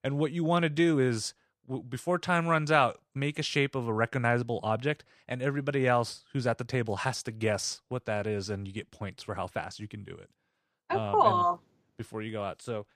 And what you want to do is, w- before time runs out, make a shape of a recognizable object. And everybody else who's at the table has to guess what that is. And you get points for how fast you can do it. Oh, um, cool. And, before you go out. So,